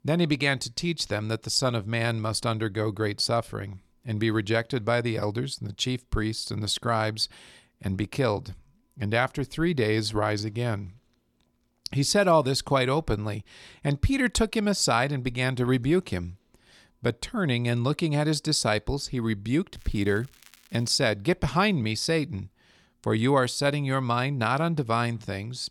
Then he began to teach them that the Son of Man must undergo great suffering. And be rejected by the elders, and the chief priests, and the scribes, and be killed, and after three days rise again. He said all this quite openly, and Peter took him aside and began to rebuke him. But turning and looking at his disciples, he rebuked Peter and said, Get behind me, Satan, for you are setting your mind not on divine things,